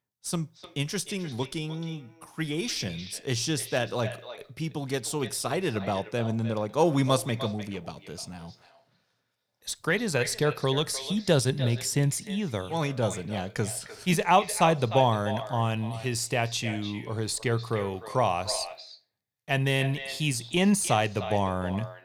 Some interesting looking creations. It's just that, like, people get so excited about them and then they're like, oh, we must make a movie about this now. As great as that scarecrow looks, he doesn't make sense either. Well, he doesn't, yeah, because he's outside the barn on his statue or his scarecrow cross, and then he's inside the barn